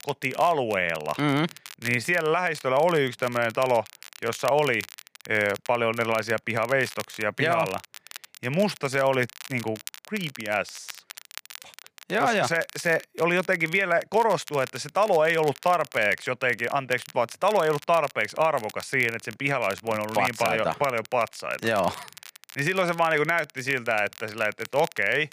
kotialueella, mm-hmm. niin siellä lähistöllä oli yksi tämmöinen talo, jossa oli e, paljon erilaisia pihaveistoksia pihalla. Joo. Ja musta se oli niinku creepy as fuck. Ja, ja. Se, se oli jotenkin vielä korostu, että se talo ei ollut tarpeeksi jotenkin, anteeksi, vaan se talo ei ollut tarpeeksi arvokas siihen, että sen pihalla olisi voinut olla niin paljon, paljon patsaita. Joo. Niin silloin se vaan niin näytti siltä, että et, et, et, okei, okay,